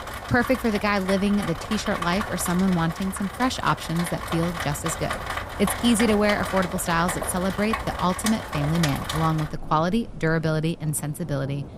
Perfect for the guy living the t shirt life or someone wanting some fresh options that feel just as good. It's easy to wear affordable styles that celebrate the ultimate family man, along with the quality, durability, and sensibility